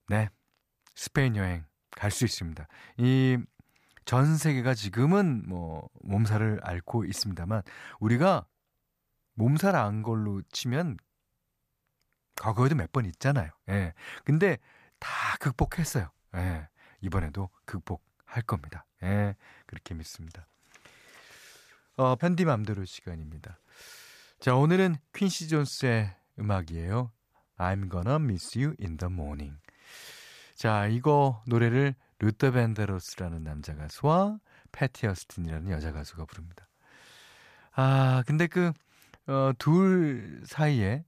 네, 스페인 여행 갈수 있습니다. 이, 전 세계가 지금은 뭐, 몸살을 앓고 있습니다만, 우리가 몸살 안 걸로 치면, 과거에도 몇번 있잖아요. 예, 네, 근데 다 극복했어요. 예, 이번에도 극복할 겁니다. 예, 그렇게 믿습니다. 어, 편디 맘대로 시간입니다. 자, 오늘은 퀸시 존스의 음악이에요. I'm gonna miss you in the morning. 자, 이거 노래를 루터 벤데로스라는 남자가수와 패티어스틴이라는 여자가수가 부릅니다. 아, 근데 그, 어, 둘 사이에,